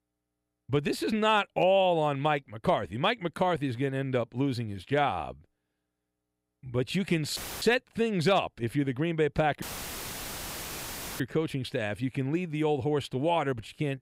But this is not all on Mike McCarthy. Mike McCarthy is going to end up losing his job. But you can set things up if you're the Green Bay Packer coaching staff. You can lead the old horse to water, but you